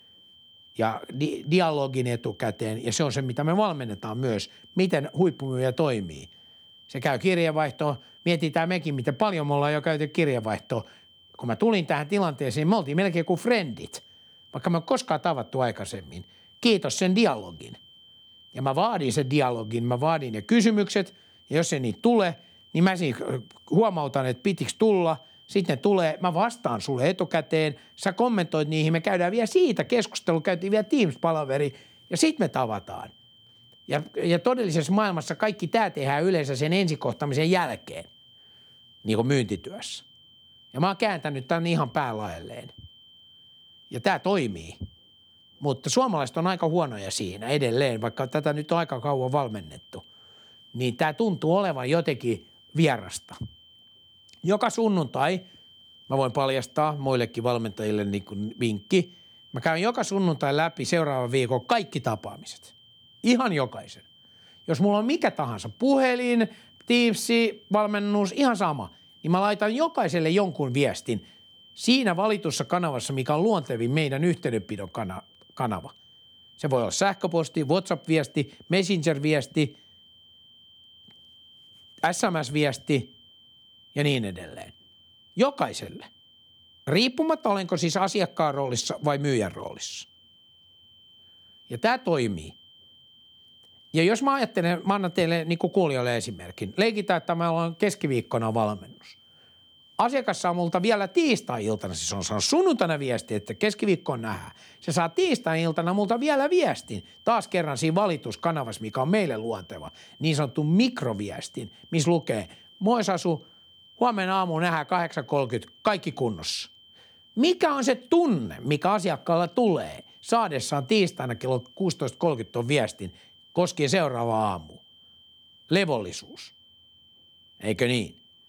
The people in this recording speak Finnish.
ja di- dialogin etukäteen. Ja se on se, mitä me valmennetaan myös, miten huippumyyjä toimii se käy kirjeenvaihtoon. Mietitään mekin, mitä paljon me ollaan jo käyty kirjeenvaihtoon. Kun mä tulin tähän tilanteeseen, me oltiin melkein kuin frendit, vaikka me koskaan tavattu aikaisemmin. Kiitos sen dialogin. Ja mä vaadin sen dialogin, mä vaadin ne kysymykset, ja jos se niin tule, niin mä huomautan, että pitiks tulla. Sitten ne tulee, mä vastaan sulle etukäteen, sä kommentoit niihin, me käydään vielä siitä keskustelua, käytiin vielä Teams-palaveri, ja sitten me tavataan. Ja, ja todellisessa maailmassa kaikki tämä tehdään yleensä sen ensikohtamisen jälkeen, niin kuin myyntityössä. Ja mä oon kääntänyt tämän ihan päälaelleen. Ja tämä toimii. Mutta suomalaiset on aika huonoja siinä edelleen, vaikka tätä nyt on aika kauan valmennettu. Niin tämä tuntuu olevan jotenkin vierasta. Joka sunnuntai, mä voin paljastaa muillekin valmentajille niin kuin vinkki, mä käyn joka sunnuntai läpi seuraavan viikon kaikki tapaamiset. Ihan jokaisen. Jos mulla on mikä tahansa, puhelin, Teams, valmennus, ihan sama, niin mä laitan jokaiselle jonkun viestin siinä valitussa kanavassa, mikä on luontevin meidän yhteydenpidon kanava. Se voi olla sähköposti, WhatsApp-viesti, Messenger-viesti, SMS-viesti ja niin edelleen. Jokaiselle. Riippumatta olenko siis asiakkaan roolissa vai myyjän roolissa. Ja tämä toimii. Ja jos mä ajattelen, mä annan teille niin kuin kuulijoille esimerkin. Leikitään, että meillä on keskiviikkona valmennus. Asiakas saa multa vielä tiistai-iltana, siis on saanut viesti, että keskiviikko on Se saa tiistai-iltana multa vielä viestin. Taas kerran siinä valituskanavassa, mikä on meille luonteva, niin sanottu mikroviestin, missä lukee, moi Sasu, huomenna aamu nähdään 8.30, kaikki kunnossa. Mikä on se tunne, mikä asiakkaalla tulee? Saadessaan tiistaina kello 16.30 on viestin, Koski seuraava aamu. Levollisuus. Eikö niin?